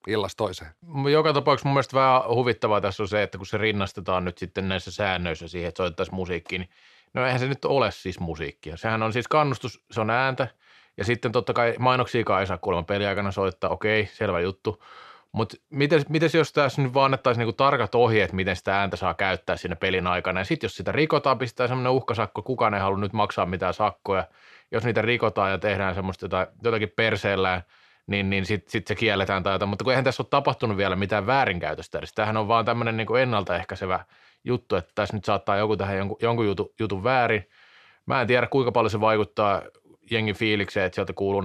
Illas toiseen. Joka tapauksessa mun mielestä vähän huvittavaa tässä on se, että kun se rinnastetaan nyt sitten näissä säännöissä siihen, että soittaisiin musiikkiin, niin No eihän se nyt ole siis musiikkia. Sehän on siis kannustus, se on ääntä. Ja sitten totta kai mainoksia kai ei saa peli aikana soittaa. Okei, selvä juttu. Mutta miten jos tässä nyt vaan annettaisiin niinku tarkat ohjeet, miten sitä ääntä saa käyttää siinä pelin aikana. Ja sitten jos sitä rikotaan, pistää sellainen uhkasakko. Kukaan ei halua nyt maksaa mitään sakkoja. Jos niitä rikotaan ja tehdään semmoista jotain, jotakin perseellään, niin, niin sitten sit se kielletään tai jotain. Mutta kun eihän tässä ole tapahtunut vielä mitään väärinkäytöstä. Tähän on vaan tämmöinen niinku ennaltaehkäisevä juttu, että tässä nyt saattaa joku tähän jonkun, jutun, väärin. Mä en tiedä, kuinka paljon se vaikuttaa jengin fiilikseen, että sieltä kuuluu